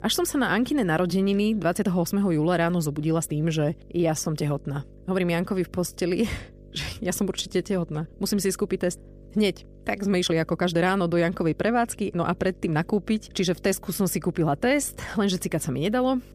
Až som sa na Ankine narodeniny 28. júla ráno zobudila s tým, že ja som tehotná hovorím Jankovi v posteli, že ja som určite tehotná. Musím si skúpiť test hneď. Tak sme išli ako každé ráno do Jankovej prevádzky, no a predtým nakúpiť. Čiže v Tesku som si kúpila test, lenže cika sa mi nedalo,